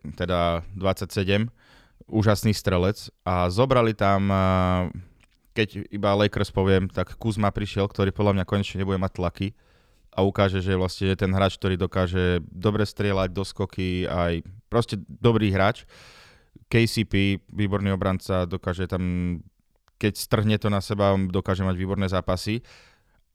teda 27, úžasný strelec a zobrali tam... keď iba Lakers poviem, tak Kuzma prišiel, ktorý podľa mňa konečne nebude mať tlaky a ukáže, že je vlastne je ten hráč, ktorý dokáže dobre strieľať do skoky, aj proste dobrý hráč. KCP, výborný obranca, dokáže tam, keď strhne to na seba, dokáže mať výborné zápasy.